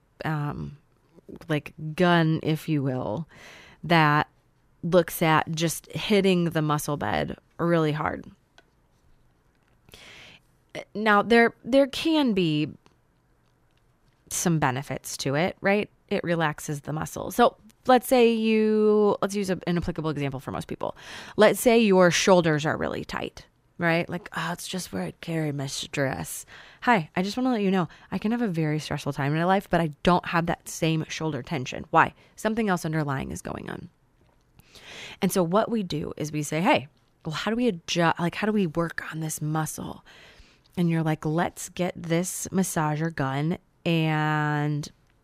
um, like gun, if you will, that looks at just hitting the muscle bed really hard. Now, there, there can be some benefits to it, right? It relaxes the muscle. So, let's say you, let's use an applicable example for most people. Let's say your shoulders are really tight. Right? Like, oh, it's just where I carry my stress. Hi, I just want to let you know I can have a very stressful time in my life, but I don't have that same shoulder tension. Why? Something else underlying is going on. And so, what we do is we say, hey, well, how do we adjust? Like, how do we work on this muscle? And you're like, let's get this massager gun and